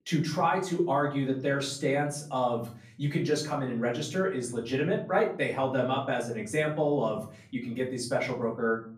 to try to argue that their stance of you can just come in and register is legitimate right they held them up as an example of you can get these special broker uh,